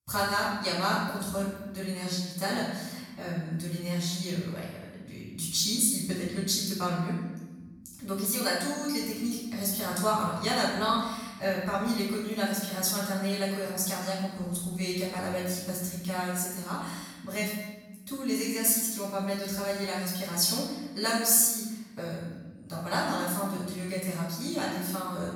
prana, yama, contrôle de l'énergie vitale, euh, de l'énergie euh, ouais, du, du chi, si peut-être le chi te parle mieux. Donc, ici, on a toutes les techniques respiratoires. Alors, il y en a plein, euh, parmi les connues, la respiration alternée, la cohérence cardiaque, on peut retrouver, kapalabhati, Pastrica, etc. Bref, tous les exercices qui vont permettre de travailler la respiration. Là aussi, euh, dans, voilà, dans la fin de, de yoga-thérapie, à des fins